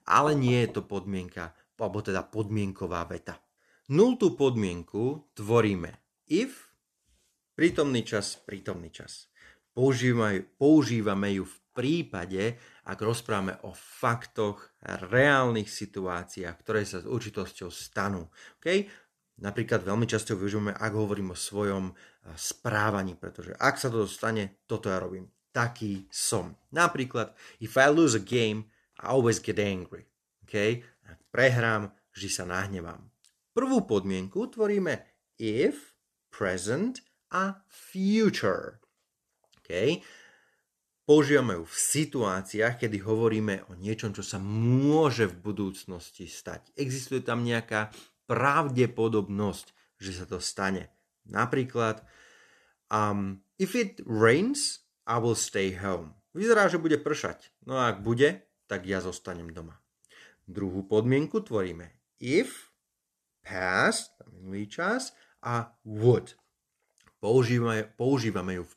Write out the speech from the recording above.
ale nie je to podmienka, alebo teda podmienková veta. Nultú podmienku tvoríme if, prítomný čas, prítomný čas. Používaj, používame ju v prípade, ak rozprávame o faktoch, reálnych situáciách, ktoré sa s určitosťou stanú. Okay? Napríklad veľmi často využívame, ak hovorím o svojom správaní, pretože ak sa to stane, toto ja robím. Taký som. Napríklad, if I lose a game, I always get angry. Okay? Prehrám, že sa nahnevám. Prvú podmienku tvoríme If, Present a Future. Okay. Používame ju v situáciách, kedy hovoríme o niečom, čo sa môže v budúcnosti stať. Existuje tam nejaká pravdepodobnosť, že sa to stane. Napríklad: um, If it rains, I will stay home. Vyzerá, že bude pršať. No a ak bude, tak ja zostanem doma. Druhú podmienku tvoríme If past, minulý čas, a would. Používame, používame ju v